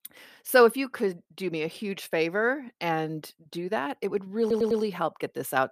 So if you could do me a huge favor and do that it would really help get this out